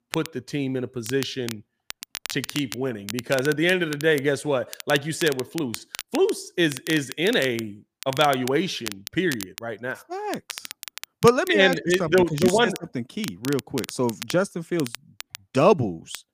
put the team in a position to keep winning because at the end of the day guess what like you said with Flus, Flus is is in a evaluation period right now but let me add you want something, something key real quick so if justin fields doubles